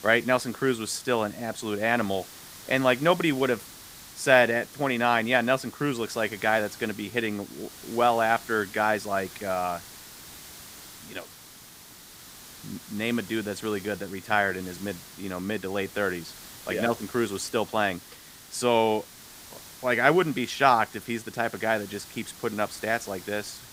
right nelson cruz was still an absolute animal and like nobody would have said at 29 yeah nelson cruz looks like a guy that's going to be hitting well after guys like uh you know name a dude that's really good that retired in his mid you know mid to late 30s like yeah. nelson cruz was still playing so like, I wouldn't be shocked if he's the type of guy that just keeps putting up stats like this,